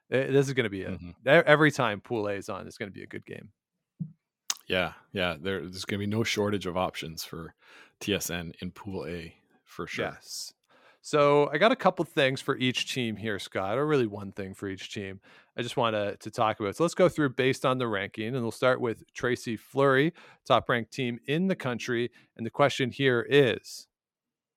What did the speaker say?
this is going to be a, mm-hmm. every time pool A is on, it's going to be a good game. Yeah, yeah. There, there's going to be no shortage of options for TSN in pool A for sure. Yes so i got a couple things for each team here scott or really one thing for each team i just want to talk about so let's go through based on the ranking and we'll start with tracy fleury top ranked team in the country and the question here is